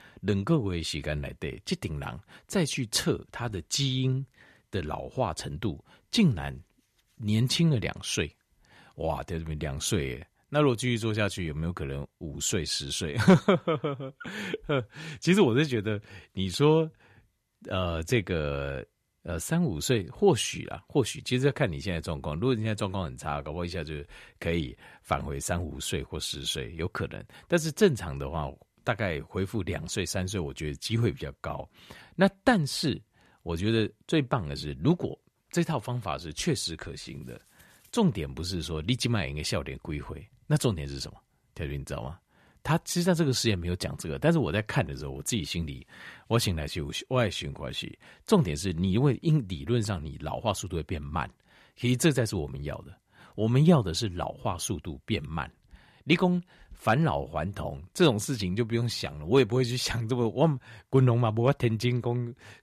，冷够维洗干来对吉丁狼再去测它的基因的老化程度，竟然年轻了两岁，哇，在这边两岁耶。那如果继续做下去，有没有可能五岁、十岁？其实我是觉得，你说呃，这个呃，三五岁或许啊，或许其实要看你现在状况。如果你现在状况很差，搞不好一下就可以返回三五岁或十岁，有可能。但是正常的话，大概回复两岁、三岁，我觉得机会比较高。那但是我觉得最棒的是，如果这套方法是确实可行的，重点不是说立即卖一个笑脸归回。那重点是什么？条君，你知道吗？他其实在这个实验没有讲这个，但是我在看的时候，我自己心里，我醒来去外循关系，重点是你因为因理论上你老化速度会变慢，其实这才是我们要的。我们要的是老化速度变慢。立功。返老还童这种事情就不用想了，我也不会去想这么我军龙嘛，我天京公